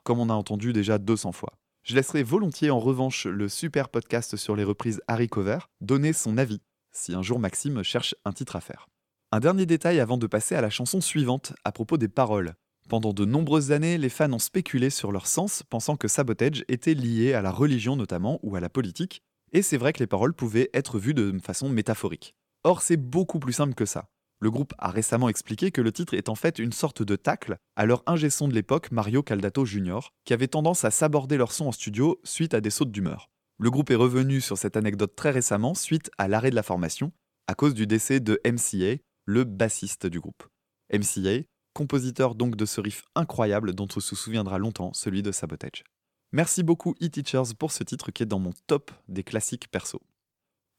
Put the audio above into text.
comme on a entendu déjà 200 fois. Je laisserai volontiers en revanche le super podcast sur les reprises Harry Cover donner son avis, si un jour Maxime cherche un titre à faire. Un dernier détail avant de passer à la chanson suivante, à propos des paroles. Pendant de nombreuses années, les fans ont spéculé sur leur sens, pensant que Sabotage était lié à la religion notamment ou à la politique, et c'est vrai que les paroles pouvaient être vues de façon métaphorique. Or, c'est beaucoup plus simple que ça. Le groupe a récemment expliqué que le titre est en fait une sorte de tacle à leur ingé son de l'époque, Mario Caldato Jr., qui avait tendance à s'aborder leur son en studio suite à des sauts d'humeur. Le groupe est revenu sur cette anecdote très récemment suite à l'arrêt de la formation, à cause du décès de MCA, le bassiste du groupe. MCA. Compositeur donc de ce riff incroyable dont on se souviendra longtemps, celui de Sabotage. Merci beaucoup e-Teachers pour ce titre qui est dans mon top des classiques perso.